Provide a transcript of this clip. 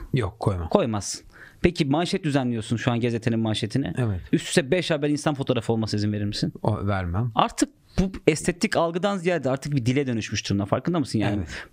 Yok koymam. Koymaz. Peki manşet düzenliyorsun şu an gazetenin manşetini. Evet. Üst üste 5 haber insan fotoğrafı olması izin verir misin? O, vermem. Artık bu estetik algıdan ziyade artık bir dile dönüşmüştür. Farkında mısın yani? Evet.